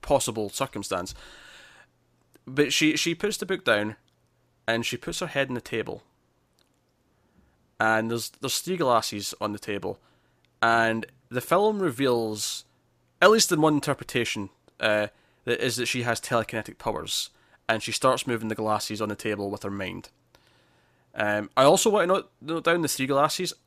possible circumstance. But she, she puts the book down, and she puts her head on the table. And there's there's three glasses on the table, and the film reveals, at least in one interpretation, uh, that is that she has telekinetic powers, and she starts moving the glasses on the table with her mind. Um, I also want to note, note down the three glasses,